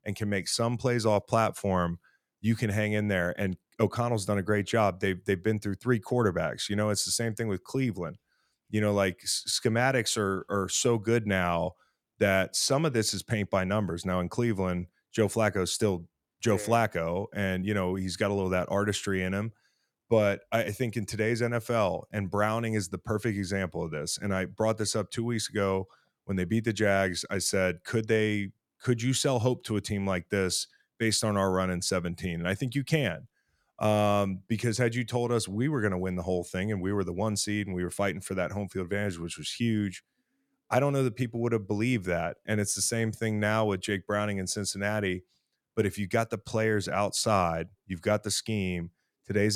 and can make some plays off platform, you can hang in there. And O'Connell's done a great job. They've, they've been through three quarterbacks. You know, it's the same thing with Cleveland. You know, like schematics are, are so good now that some of this is paint by numbers. Now, in Cleveland, Joe Flacco still Joe yeah. Flacco, and, you know, he's got a little of that artistry in him. But I think in today's NFL, and Browning is the perfect example of this. And I brought this up two weeks ago when they beat the Jags. I said, Could they? Could you sell hope to a team like this based on our run in 17? And I think you can. Um, because had you told us we were going to win the whole thing and we were the one seed and we were fighting for that home field advantage, which was huge, I don't know that people would have believed that. And it's the same thing now with Jake Browning in Cincinnati. But if you got the players outside, you've got the scheme. Today's